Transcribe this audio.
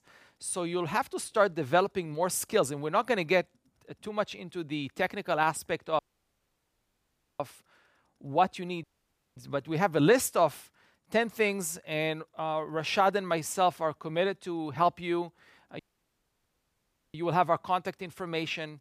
so you'll have to start developing more skills and we're not going to get uh, too much into the technical aspect of what you need, but we have a list of 10 things, and uh, Rashad and myself are committed to help you. Uh, you will have our contact information,